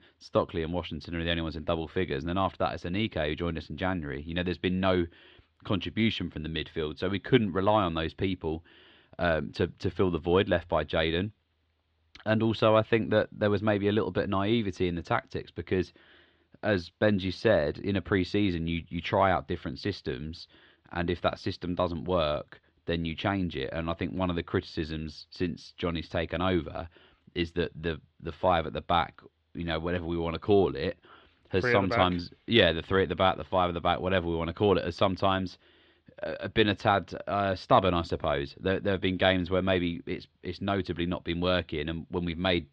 Stockley and Washington are the only ones in double figures. And then after that, it's Anike who joined us in January. You know, there's been no contribution from the midfield. So we couldn't rely on those people um, to, to fill the void left by Jaden. And also, I think that there was maybe a little bit of naivety in the tactics because. As Benji said, in a pre-season, you, you try out different systems, and if that system doesn't work, then you change it. And I think one of the criticisms since Johnny's taken over is that the the five at the back, you know, whatever we want to call it, has three sometimes the yeah, the three at the back, the five at the back, whatever we want to call it, has sometimes uh, been a tad uh, stubborn. I suppose there, there have been games where maybe it's it's notably not been working, and when we've made